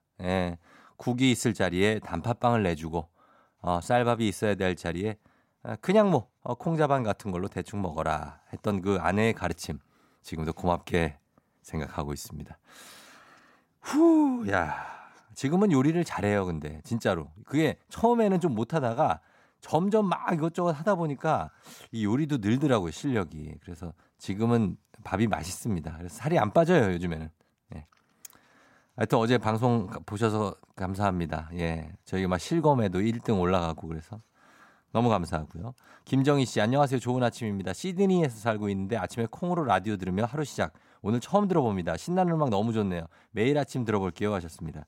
예 국이 있을 자리에 단팥빵을 내주고 어 쌀밥이 있어야 될 자리에 어, 그냥 뭐 어, 콩자반 같은 걸로 대충 먹어라 했던 그 아내의 가르침 지금도 고맙게 생각하고 있습니다 후야 지금은 요리를 잘해요 근데 진짜로 그게 처음에는 좀 못하다가 점점 막 이것저것 하다 보니까 이 요리도 늘더라고요, 실력이. 그래서 지금은 밥이 맛있습니다. 그래서 살이 안 빠져요, 요즘에는. 예. 하여튼 어제 방송 보셔서 감사합니다. 예. 저희가 막 실검에도 1등 올라가고 그래서 너무 감사하고요. 김정희 씨, 안녕하세요. 좋은 아침입니다. 시드니에서 살고 있는데 아침에 콩으로 라디오 들으며 하루 시작. 오늘 처음 들어봅니다. 신나는 음악 너무 좋네요. 매일 아침 들어볼게요. 하셨습니다.